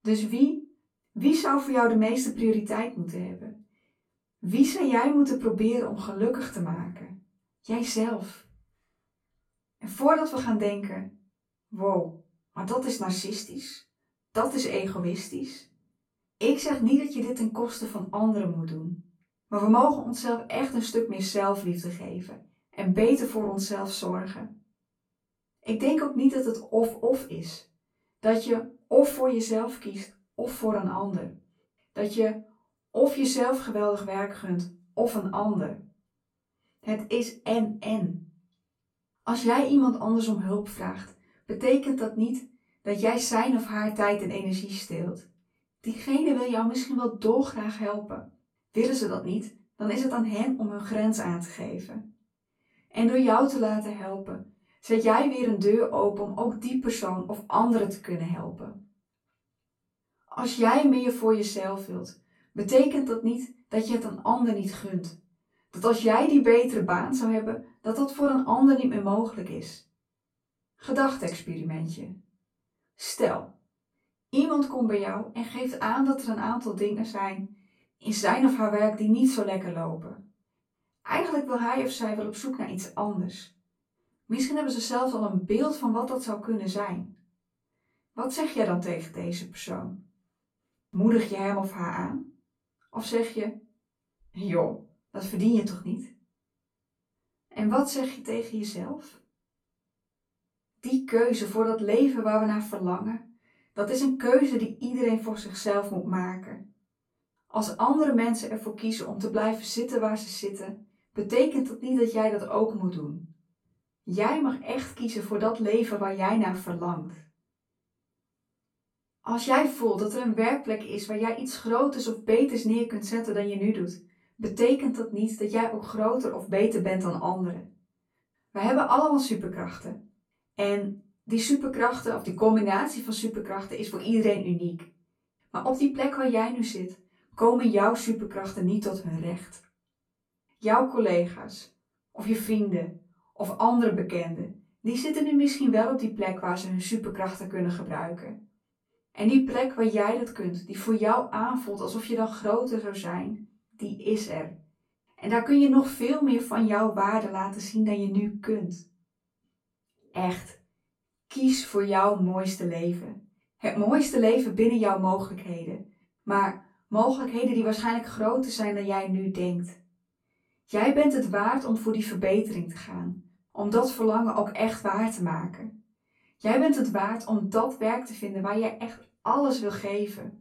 Dus wie, wie zou voor jou de meeste prioriteit moeten hebben? Wie zou jij moeten proberen om gelukkig te maken? Jijzelf. En voordat we gaan denken. Wow. Maar dat is narcistisch, dat is egoïstisch. Ik zeg niet dat je dit ten koste van anderen moet doen, maar we mogen onszelf echt een stuk meer zelfliefde geven en beter voor onszelf zorgen. Ik denk ook niet dat het of-of is, dat je of voor jezelf kiest of voor een ander, dat je of jezelf geweldig werk kunt of een ander. Het is en-en. Als jij iemand anders om hulp vraagt. Betekent dat niet dat jij zijn of haar tijd en energie steelt? Diegene wil jou misschien wel dolgraag helpen. Willen ze dat niet, dan is het aan hen om hun grens aan te geven. En door jou te laten helpen, zet jij weer een deur open om ook die persoon of anderen te kunnen helpen. Als jij meer voor jezelf wilt, betekent dat niet dat je het een ander niet gunt? Dat als jij die betere baan zou hebben, dat dat voor een ander niet meer mogelijk is? Gedachtexperimentje. Stel, iemand komt bij jou en geeft aan dat er een aantal dingen zijn in zijn of haar werk die niet zo lekker lopen. Eigenlijk wil hij of zij wel op zoek naar iets anders. Misschien hebben ze zelf al een beeld van wat dat zou kunnen zijn. Wat zeg jij dan tegen deze persoon? Moedig je hem of haar aan? Of zeg je: Joh, dat verdien je toch niet? En wat zeg je tegen jezelf? Die keuze voor dat leven waar we naar verlangen, dat is een keuze die iedereen voor zichzelf moet maken. Als andere mensen ervoor kiezen om te blijven zitten waar ze zitten, betekent dat niet dat jij dat ook moet doen. Jij mag echt kiezen voor dat leven waar jij naar verlangt. Als jij voelt dat er een werkplek is waar jij iets groters of beters neer kunt zetten dan je nu doet, betekent dat niet dat jij ook groter of beter bent dan anderen. We hebben allemaal superkrachten. En die superkrachten, of die combinatie van superkrachten, is voor iedereen uniek. Maar op die plek waar jij nu zit, komen jouw superkrachten niet tot hun recht. Jouw collega's, of je vrienden, of andere bekenden, die zitten nu misschien wel op die plek waar ze hun superkrachten kunnen gebruiken. En die plek waar jij dat kunt, die voor jou aanvoelt alsof je dan groter zou zijn, die is er. En daar kun je nog veel meer van jouw waarde laten zien dan je nu kunt. Echt, kies voor jouw mooiste leven. Het mooiste leven binnen jouw mogelijkheden, maar mogelijkheden die waarschijnlijk groter zijn dan jij nu denkt. Jij bent het waard om voor die verbetering te gaan, om dat verlangen ook echt waar te maken. Jij bent het waard om dat werk te vinden waar jij echt alles wil geven.